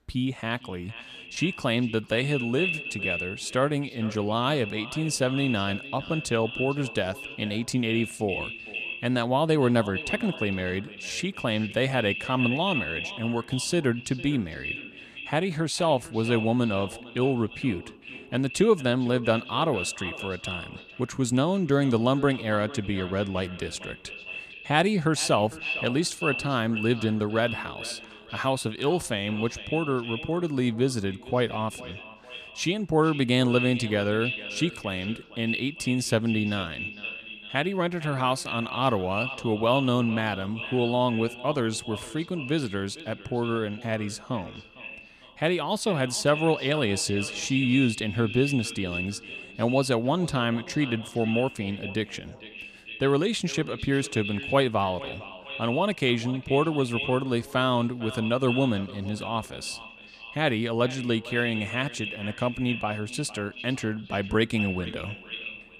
P. Hackley, she claimed that they had lived together starting in July of 1879 up until Porter's death in 1884, and that while they were never technically married, she claimed they had a common law marriage and were considered to be married. Hattie herself was a woman of ill repute. And the two of them lived on Ottawa Street for a time, which was known during the lumbering era to be a red light district. Hattie herself at least for a time lived in the "Red House," a house of ill fame which Porter reportedly visited quite often. She and Porter began living together, she claimed, in eighteen seventy nine. Hattie rented her house on Ottawa to a well-known madam, who along with others were frequent visitors at Porter and Hattie's home. Hattie also had several aliases she used in her business dealings and was at one time treated for morphine addiction. Their relationship appears to have been quite volatile. On one occasion, Porter was reportedly found with another woman in his office. Hattie, allegedly carrying a hatchet and accompanied by her sister, entered by breaking a window.